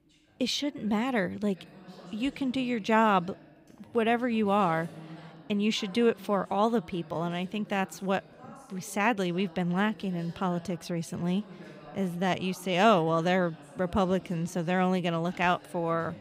it shouldn't matter. Like you can do your job whatever you are, and you should do it for all the people. And I think that's what we sadly we've been lacking in politics recently, is that you say, Oh, well, they're Republicans, so they're only gonna look out for